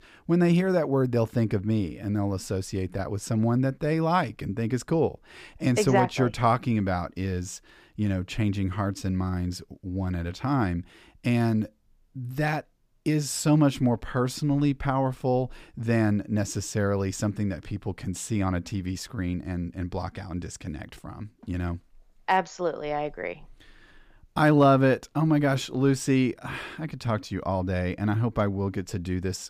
when they hear that word they'll think of me and they'll associate that with someone that they like and think is cool and exactly. so what you're talking about is you know changing hearts and minds one at a time and that is so much more personally powerful than necessarily something that people can see on a tv screen and, and block out and disconnect from you know absolutely i agree I love it. Oh my gosh, Lucy, I could talk to you all day, and I hope I will get to do this